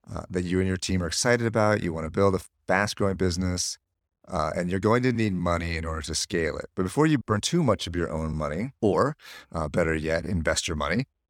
that you and your team are excited about. You want to build a fast growing business, uh, and you're going to need money in order to scale it. But before you burn too much of your own money, or uh, better yet, invest your money,